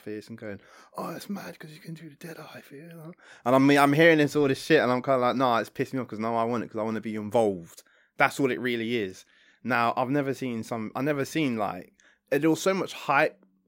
face and going, Oh, it's mad because you can do the Dead Eye know huh? And I'm, I'm hearing this all this shit, and I'm kind of like, Nah, it's pissing me off because now I want it because I want to be involved. That's all it really is. Now, I've never seen some, I've never seen like it was so much hype